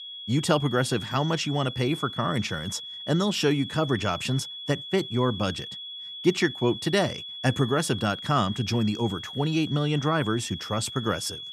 You tell Progressive how much you want to pay for car insurance, and they'll show you coverage options that fit your budget. Get your quote today at progressive.com to join the over 28 million drivers who trust Progressive.